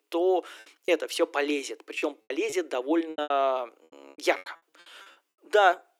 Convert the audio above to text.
то это все полезет, причем полезет довольно ярко. Да,